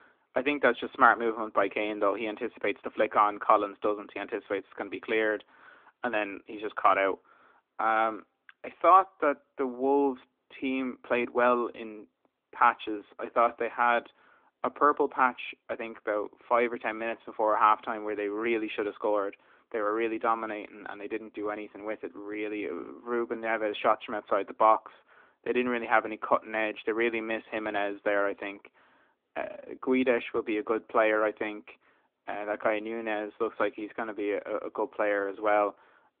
I think that's just smart movement by Kane. Though he anticipates the flick on Collins doesn't, he anticipates it's going to be cleared, and then he's just caught out. Um, I thought that the Wolves team played well in patches I thought they had a purple patch I think about five or ten minutes before halftime where they really should have scored they were really dominating and they didn't do anything with it really Ruben Neves shots from outside the box they didn't really have any cutting edge they really miss Jimenez there I think uh, Guides will be a good player I think uh, that guy Nunes looks like he's going to be a, a good player as well